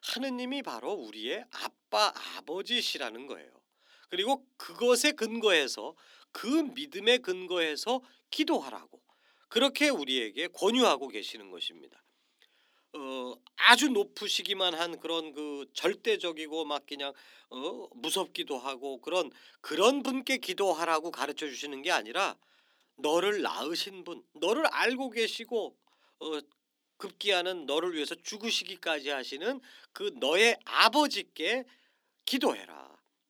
하느님이 바로 우리의 아빠 아버지시라는 거예요. 그리고 그것에 근거해서 그 믿음에 근거해서 기도하라고 그렇게 우리에게 권유하고 계시는 것입니다. 어~ 아주 높으시기만 한 그런 그 절대적이고 막 그냥 어~ 무섭기도 하고 그런 그런 분께 기도하라고 가르쳐 주시는 게 아니라 너를 낳으신 분 너를 알고 계시고 어~ 급기야는 너를 위해서 죽으시기까지 하시는 그 너의 아버지께 기도해라